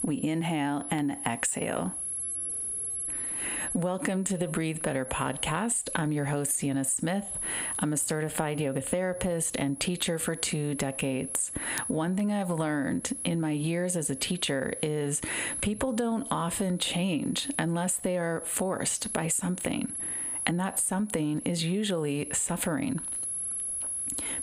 we inhale and exhale Welcome to the Breathe Better Podcast. I'm your host Sienna Smith. I'm a certified yoga therapist and teacher for 2 decades. One thing I've learned in my years as a teacher is people don't often change unless they are forced by something. And that something is usually suffering.